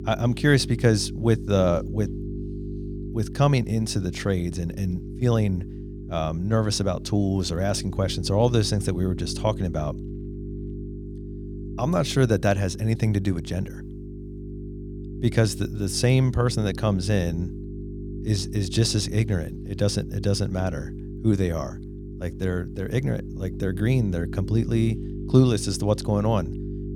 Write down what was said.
I'm curious because with the, uh, with with coming into the trades and, and feeling um, nervous about tools or asking questions or all those things that we were just talking about, I'm not sure that that has anything to do with gender because the, the same person that comes in is, is just as ignorant. It doesn't, it doesn't matter who they are. Like they're, they're ignorant. Like they're green. They're completely clueless as to what's going on.